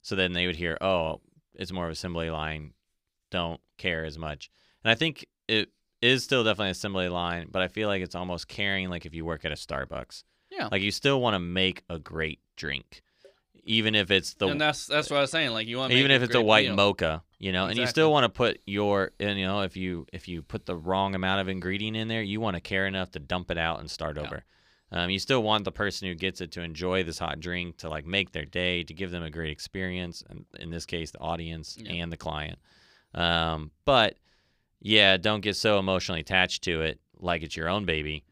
so then they would hear, oh, it's more of a assembly line, don't care as much. And I think it. Is still definitely assembly line, but I feel like it's almost caring. Like if you work at a Starbucks, yeah, like you still want to make a great drink, even if it's the. And that's, that's what I was saying. Like you want, to make even if a it's great a white deal. mocha, you know, exactly. and you still want to put your and you know, if you if you put the wrong amount of ingredient in there, you want to care enough to dump it out and start yeah. over. Um, you still want the person who gets it to enjoy this hot drink, to like make their day, to give them a great experience, and in this case, the audience yeah. and the client. Um, but yeah, don't get so emotionally attached to it like it's your own baby.